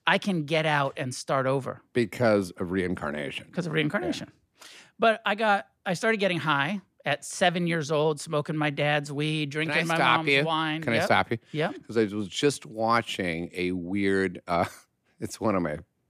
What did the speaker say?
I can get out and start over. Because of reincarnation. Because of reincarnation. Yeah. But I got, I started getting high. At seven years old, smoking my dad's weed, drinking my mom's wine. Can I stop you? Yeah, because I, yep. I was just watching a weird. Uh, it's one of my